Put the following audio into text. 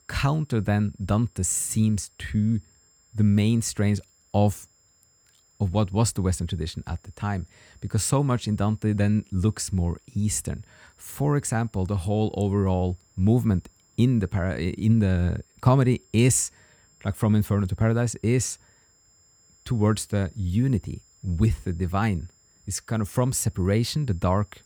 counter then Dante seems to the main strains of, of what was the Western tradition at the time? Because so much in Dante then looks more Eastern. For example, the whole overall movement in the para- in the comedy is, like from Inferno to Paradise, is towards the unity with the divine. It's kind of from separation, the dark